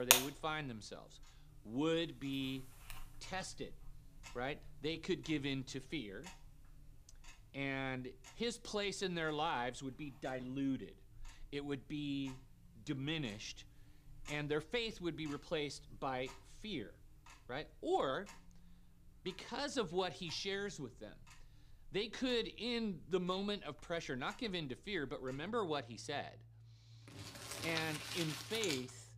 they would find themselves would be tested right they could give in to fear and his place in their lives would be diluted it would be diminished and their faith would be replaced by fear right or because of what he shares with them, they could, in the moment of pressure, not give in to fear, but remember what he said. And in faith,